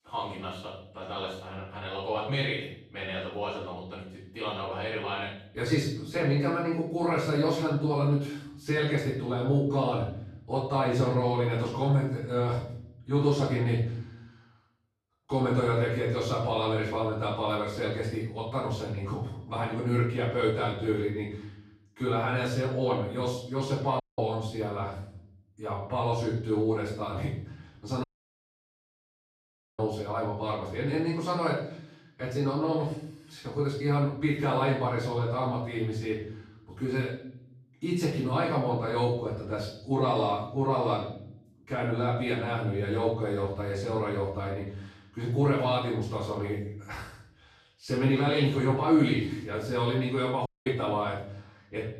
hankinnassa tai tällaisessa hänellä on kovat meritit menneeltä vuosilta, mutta nyt sitten tilanne on vähän erilainen. Ja siis se, minkä mä niinku kurresta jos hän tuolla nyt selkeästi tulee mukaan, ottaa ison roolin, ja tuossa komment- äh, jutussakin niin kommentoi jotenkin, että jossain palaverissa valmentaa palaverissa selkeästi ottanut sen niinku, vähän niin kuin nyrkkiä pöytään tyyliin, niin kyllä hänellä se on. Jos, jos se palo on siellä ja palo syttyy uudestaan, niin mä sanon, nousee aivan varmasti. En, en niin kuin sano, että, että, siinä on ollut, siinä on kuitenkin ihan pitkään lajin parissa olleet ammatti mutta kyllä se itsekin on aika monta joukkuetta tässä urallaan uralla käynyt läpi ja nähnyt ja joukkojen seurajohtajia, ja niin kyllä se kurre vaatimustaso, niin se meni välillä niin jopa yli ja se oli niin jopa huvittavaa, että, että